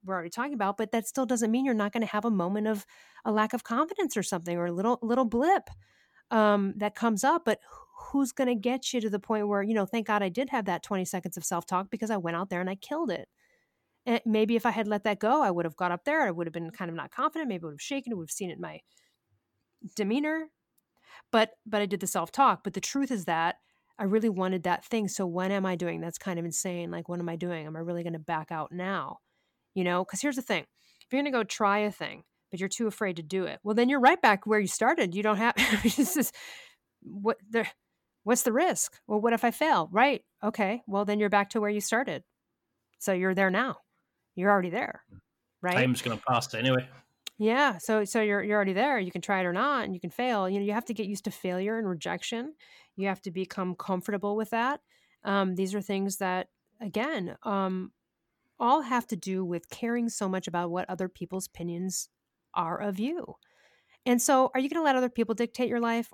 we're already talking about but that still doesn't mean you're not going to have a moment of a lack of confidence or something or a little little blip um that comes up but who's going to get you to the point where you know thank god I did have that 20 seconds of self talk because I went out there and I killed it and maybe if I had let that go I would have got up there I would have been kind of not confident maybe I would have shaken it. would have seen it in my demeanor but but I did the self talk but the truth is that I really wanted that thing so when am I doing that's kind of insane like what am I doing am I really going to back out now you know cuz here's the thing if you're going to go try a thing you're too afraid to do it well then you're right back where you started you don't have this what the what's the risk well what if i fail right okay well then you're back to where you started so you're there now you're already there right Time's going to pass it anyway yeah so so you're, you're already there you can try it or not and you can fail you know you have to get used to failure and rejection you have to become comfortable with that um, these are things that again um, all have to do with caring so much about what other people's opinions are of you. And so, are you going to let other people dictate your life